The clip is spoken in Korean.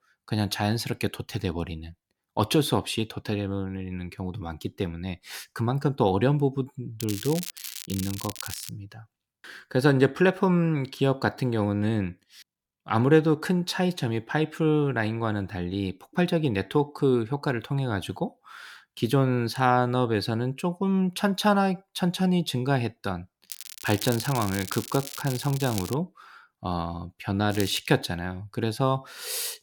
그냥 자연스럽게 도태돼 버리는 어쩔 수 없이 도태되는 경우도 많기 때문에 그만큼 또 어려운 부분들도 있는 것 같습니다. 그래서 이제 플랫폼 기업 같은 경우는 아무래도 큰 차이점이 파이프라인과는 달리 폭발적인 네트워크 효과를 통해 가지고 기존 산업에서는 조금 천천히, 천천히 증가했던 발전 상황을 급각한 성장으로 어, 변화를 시켰잖아요. 그래서